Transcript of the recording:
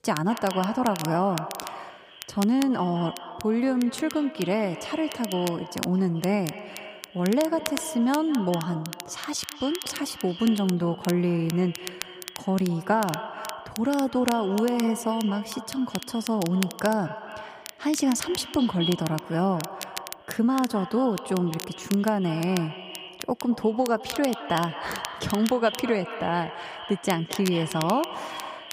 않았다고 하더라고요. 저는, 어, 볼륨 출근길에 차를 타고 이제 오는데, 원래 같았으면 뭐한 40분? 45분 정도 걸리는 거리가 돌아 돌아 우회해서 막 시청 거쳐서 오니까, 1시간 30분 걸리더라고요. 그마저도 좀 이렇게 중간에 조금 도보가 필요했다. 경보가 필요했다. 늦지 않기 위해서.